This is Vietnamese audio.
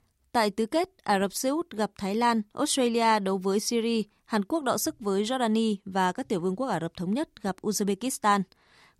Tại tứ kết, Ả Rập Xê Út gặp Thái Lan, Australia đấu với Syria, Hàn Quốc đọ sức với Jordani và các tiểu vương quốc Ả Rập Thống Nhất gặp Uzbekistan.